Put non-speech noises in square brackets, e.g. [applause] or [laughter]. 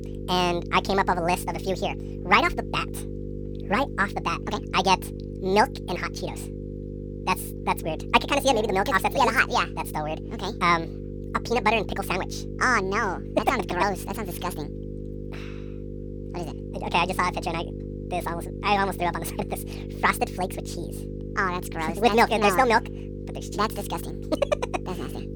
and i came up of a list of a few here right off the bat right off the bat. Okay. I get milk and hot cheetos. That's that's weird. I could kind of see it, maybe the milk it's, offsets the yeah, heat. Yeah, the hot, yeah. That's still weird. Okay. Um a peanut butter and pickle sandwich. Oh no. That sounds [laughs] gross. That sounds disgusting. What is it? Okay, I just saw a picture and I this almost I almost threw up on the side of this frosted flakes with cheese. Oh, that's gross. [laughs] With that's milk. D- no. There's still milk, but there's cheese. That's disgusting. [laughs] that's nasty.